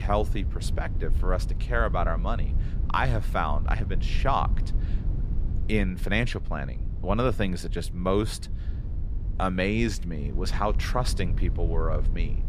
healthy perspective for us to care about our money. I have found I have been shocked. In financial planning, one of the things that just most amazed me was how trusting people were of me.